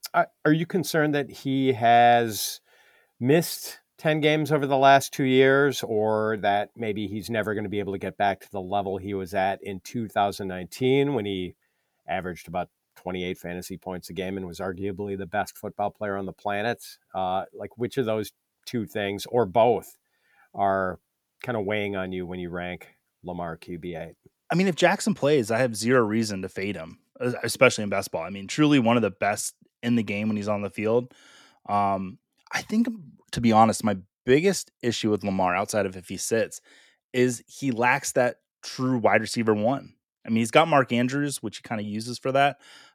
are you concerned that he has missed 10 games over the last two years or that maybe he's never going to be able to get back to the level he was at in 2019 when he averaged about 28 fantasy points a game and was arguably the best football player on the planet? Uh, like which of those two things or both are kind of weighing on you when you rank Lamar QBA? I mean, if Jackson plays, I have zero reason to fade him especially in baseball i mean truly one of the best in the game when he's on the field um, i think to be honest my biggest issue with lamar outside of if he sits is he lacks that true wide receiver one i mean he's got mark andrews which he kind of uses for that